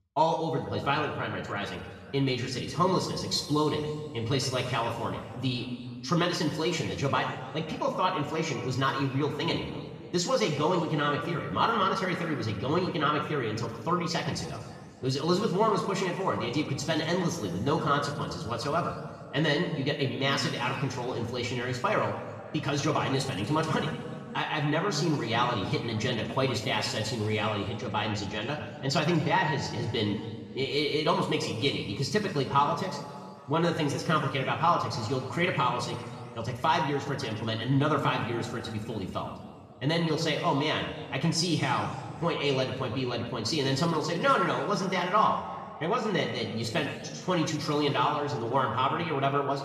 all over the place. Violent crime rates rising in major cities. Homelessness exploding in places like California. The tremendous inflation that Joe Biden, like people thought, inflation was not a real thing anymore. This was a going economic theory. Modern monetary theory was a going economic theory until thirty seconds ago. It was Elizabeth Warren was pushing it forward. The idea could spend endlessly with no consequences whatsoever. And then you get a massive out of control inflationary spiral because Joe Biden is spending too much money. I, I've never seen reality hit an agenda quite as fast as I've seen reality hit Joe Biden's agenda. And so I think that has, has been, it, it almost makes you giddy because typically politics, one of the things that's complicated about politics is you'll create a policy. It'll take five years for it to implement and another five years for it to be fully felt. And then you'll say, oh man, I can see how, Point A led to point B, led to point C, and then someone will say, "No, no, no, it wasn't that at all. It wasn't that that you spent twenty-two trillion dollars in the war on poverty or whatever it was.